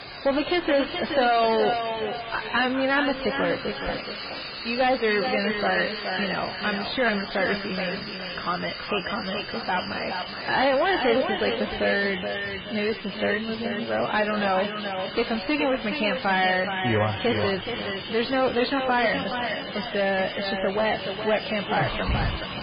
Well, the kisses, so I mean I'm a stickler at this point. You guys are gonna start you know i'm sure i'm going to start receiving comments hate comments about my i want to say this is like the third maybe it's the third movie in a row i don't know if i'm sticking with my campfire you are kisses yeah. there's no there's no fire in this one it's a it's just a wet wet campfire oh, for me